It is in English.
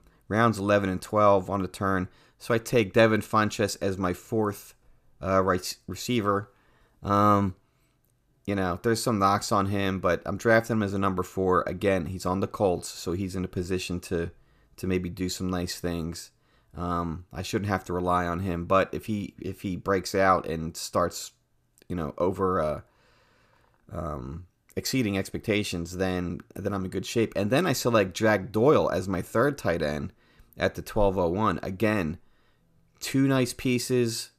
rounds 11 and 12 on the turn so i take devin funches as my fourth right uh, receiver um you know there's some knocks on him but i'm drafting him as a number four again he's on the colts so he's in a position to to maybe do some nice things um i shouldn't have to rely on him but if he if he breaks out and starts you know over uh um exceeding expectations then then i'm in good shape and then i select jack doyle as my third tight end at the 1201 again Two nice pieces,